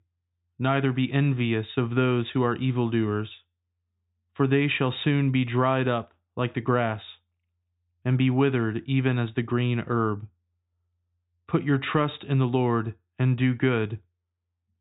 neither be envious of those who are evil doers for they shall soon be dried up like the grass and be withered even as the green herb put your trust in the Lord and do good